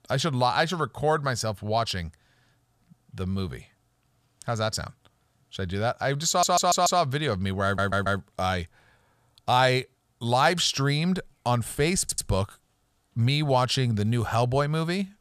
I should. Li- I should record myself watching the movie how's that sound should i do that i just saw a video of me where i i i live streamed on facebook me watching the new hellboy movie